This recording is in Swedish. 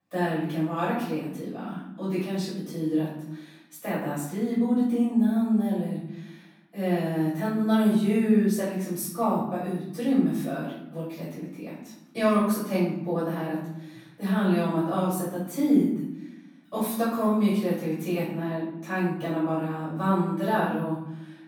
där vi kan vara kreativa. Och det kanske betyder att städa skrivbordet innan eller eh, tända några ljus, eller liksom skapa utrymme för vår kreativitet. Jag har också tänkt på det här att det handlar ju om att avsätta tid. Ofta kommer ju kreativitet när tankarna bara vandrar och